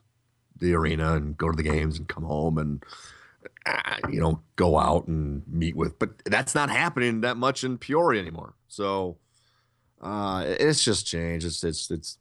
the arena and go to the games and come home and uh, you don't know, go out and meet with, but that's not happening that much in Peoria anymore. So uh, it's just changed. It's, it's, it's,